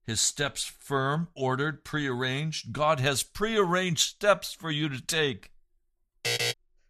his steps firm, ordered, prearranged. God has prearranged steps for you to take.